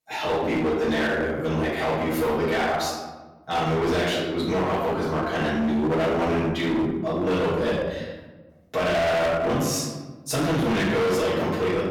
help you with the narrative and like help you fill the gaps um, it was actually it was more helpful because mark kind of knew what i wanted to do a little bit but uh once sometimes when it goes like completely